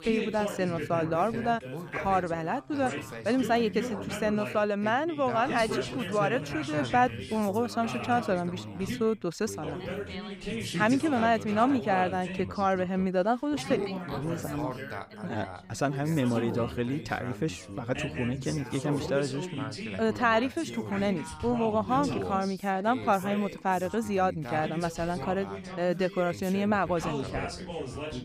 بودن سن سالدار بودن کار بلد بودن ولی مثلا یه کسی تو سن و سال من واقعا عجیب بود وارد شده بعد اون موقع مثلا شد چند سالم بیش بیس و دو سه سالم هم. همین که به من اطمینان میکردن که کار بهم هم خودش خیلی خوب بود اون زمان نه. اصلا همین معماری داخلی تعریفش فقط تو خونه که نیست یکم بیشتر ازش بدید تعریفش تو خونه نیست اون موقع ها هم که کار میکردم کارهای متفرقه زیاد می‌کردم مثلا کار دکوراسیونی مغازه میکرد